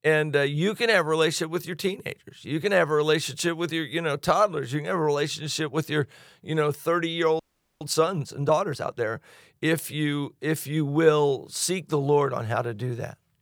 and uh, you can have a relationship with your teenagers. You can have a relationship with your, you know, toddlers. You can have a relationship with your, you know, thirty-year-old sons and daughters out there, if you if you will seek the Lord on how to do that.